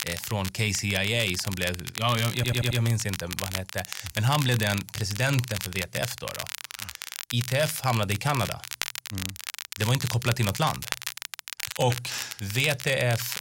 eh, från KCIA som blev, ja, jag, jag minns inte vad han hette, men han blev den presidenten för VTF då. då. ITF hamnade i Kanada. Mm. Det var inte kopplat till något land. Och VTF